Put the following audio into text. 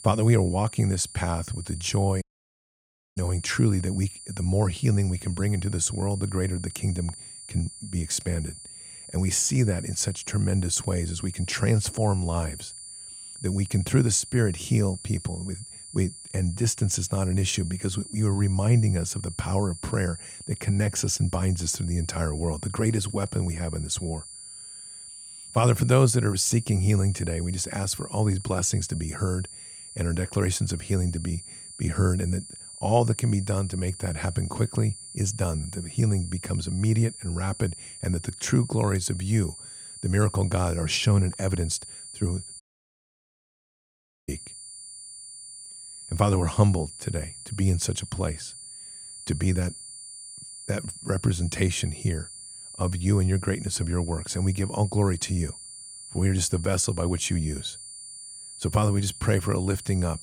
Father, we are walking this path with the joy knowing truly that we the more healing we can bring into this world the greater the kingdom can be expanded. And we see that in such tremendous ways as we can transform lives that we can through the spirit heal people with we, and distance is not an issue because you are reminding us of the power of prayer that connects us and binds us through the entire world the greatest weapon we have in this war father for those that are seeking healing today we just ask for all these blessings to be heard and our declarations of healing to be, be heard and that all that can be done to make that happen quickly is done that the healing becomes immediate and rapid and that the true glories of you the miracle god are shown and evidenced through the speak and Father, we're humbled today to be in such a place, to be that, that representation here of you and your greatness of your works. And we give all glory to you. For we are just the vessel by which you use. So, Father, we just pray for a lifting